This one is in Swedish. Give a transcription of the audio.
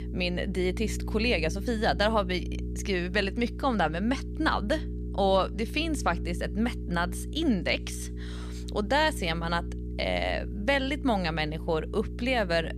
min dietistkollega Sofia, där har vi skrivit väldigt mycket om det här med mättnad. Och det finns faktiskt ett mättnadsindex och där ser man att Eh, väldigt många människor upplever